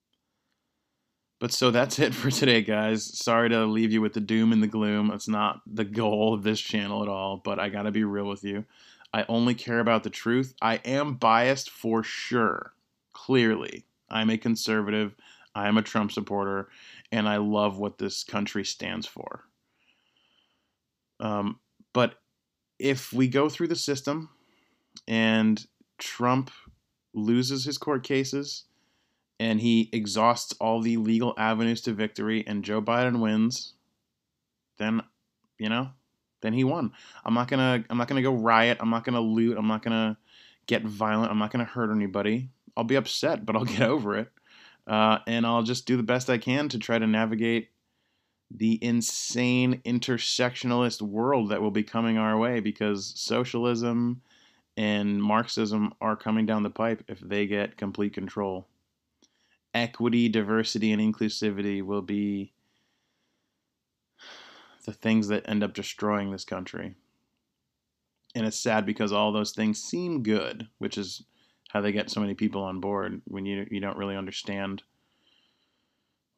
but so that's it for today guys sorry to leave you with the doom and the gloom it's not the goal of this channel at all but i gotta be real with you I only care about the truth. I am biased for sure. Clearly, I'm a conservative. I'm a Trump supporter. And I love what this country stands for. Um, but if we go through the system and Trump loses his court cases and he exhausts all the legal avenues to victory and Joe Biden wins, then, you know. Then he won. I'm not gonna. I'm not gonna go riot. I'm not gonna loot. I'm not gonna get violent. I'm not gonna hurt anybody. I'll be upset, but I'll get over it, uh, and I'll just do the best I can to try to navigate the insane intersectionalist world that will be coming our way because socialism and Marxism are coming down the pipe if they get complete control. Equity, diversity, and inclusivity will be. The things that end up destroying this country, and it's sad because all those things seem good, which is how they get so many people on board when you you don't really understand